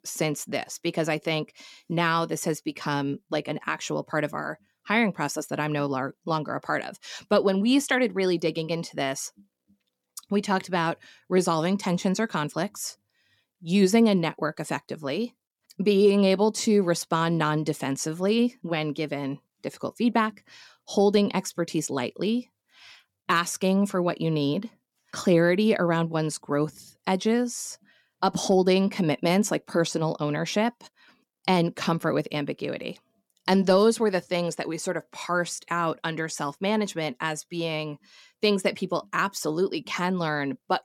since this, because I think now this has become like an actual part of our hiring process that I'm no lar- longer a part of. But when we started really digging into this, we talked about resolving tensions or conflicts, using a network effectively, being able to respond non defensively when given difficult feedback. Holding expertise lightly, asking for what you need, clarity around one's growth edges, upholding commitments like personal ownership, and comfort with ambiguity. And those were the things that we sort of parsed out under self management as being things that people absolutely can learn, but